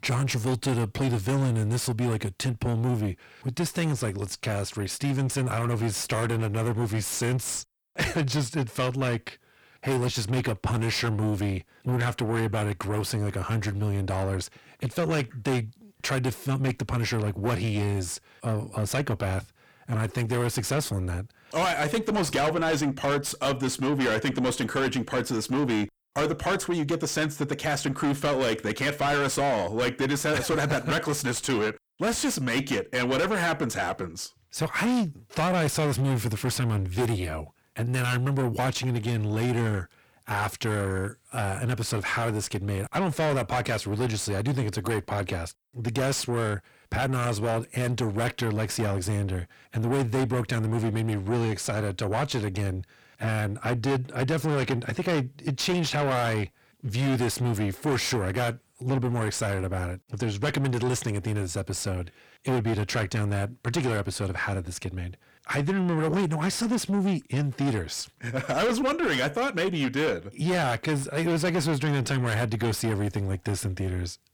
John Travolta to play the villain, and this will be like a tentpole movie. With this thing, it's like let's cast Ray Stevenson. I don't know if he's starred in another movie since. it just it felt like, hey, let's just make a Punisher movie. We don't have to worry about it grossing like a hundred million dollars. It felt like they tried to make the Punisher like what he is, a, a psychopath. And I think they were successful in that. Oh, I think the most galvanizing parts of this movie, or I think the most encouraging parts of this movie, are the parts where you get the sense that the cast and crew felt like they can't fire us all. Like they just had, sort of had that recklessness to it. Let's just make it, and whatever happens, happens. So I thought I saw this movie for the first time on video, and then I remember watching it again later after uh, an episode of How Did This Get Made? I don't follow that podcast religiously. I do think it's a great podcast. The guests were. Patton Oswald and director Lexi Alexander, and the way they broke down the movie made me really excited to watch it again. And I did; I definitely like. it. I think I it changed how I view this movie for sure. I got a little bit more excited about it. If there's recommended listening at the end of this episode, it would be to track down that particular episode of How Did This Get Made? I didn't remember. Oh, wait, no, I saw this movie in theaters. I was wondering. I thought maybe you did. Yeah, because it was, I guess it was during that time where I had to go see everything like this in theaters.